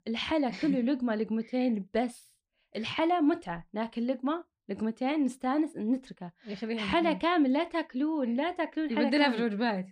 الحلا كله لقمه لقمتين بس الحلا متعه ناكل لقمه لقمتين نستانس نتركها حلا كامل لا تاكلون لا تاكلون حلا في الوجبات